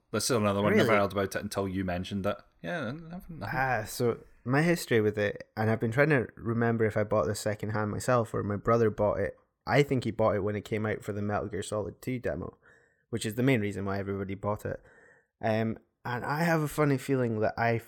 this is another one really? never heard about it until you mentioned it. Yeah, I don't ah, so my history with it, and I've been trying to remember if I bought this second hand myself or my brother bought it. I think he bought it when it came out for the Metal Gear Solid Two demo, which is the main reason why everybody bought it. Um, and I have a funny feeling that I